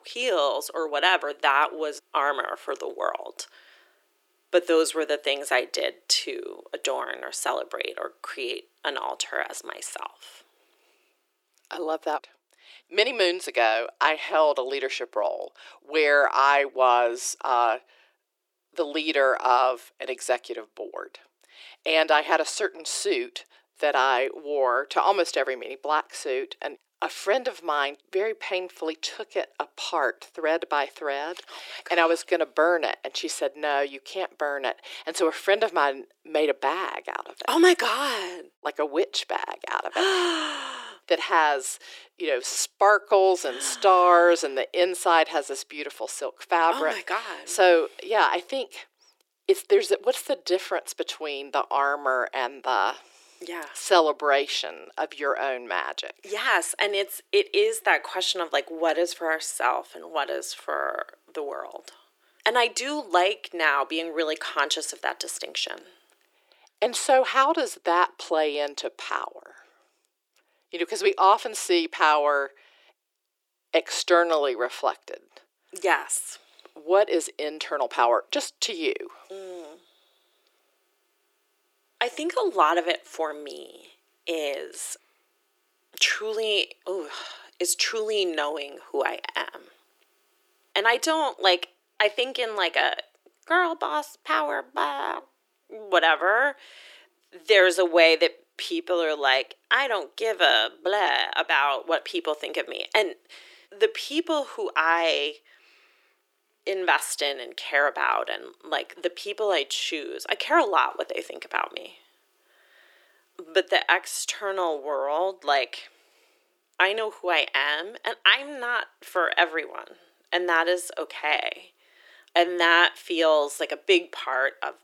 heels or whatever that was armor for the world but those were the things i did to adorn or celebrate or create an altar as myself i love that many moons ago i held a leadership role where i was uh, the leader of an executive board and i had a certain suit that i wore to almost every meeting black suit and a friend of mine very painfully took it apart thread by thread, oh and I was going to burn it. And she said, No, you can't burn it. And so a friend of mine made a bag out of it. Oh, my God. Like a witch bag out of it that has, you know, sparkles and stars, and the inside has this beautiful silk fabric. Oh, my God. So, yeah, I think it's there's what's the difference between the armor and the. Yeah. Celebration of your own magic. Yes. And it's it is that question of like what is for ourself and what is for the world. And I do like now being really conscious of that distinction. And so how does that play into power? You know, because we often see power externally reflected. Yes. What is internal power just to you? Mm. I think a lot of it for me is truly oh is truly knowing who I am. And I don't like I think in like a girl boss power blah whatever there's a way that people are like I don't give a blah about what people think of me. And the people who I Invest in and care about, and like the people I choose, I care a lot what they think about me. But the external world, like I know who I am, and I'm not for everyone, and that is okay. And that feels like a big part of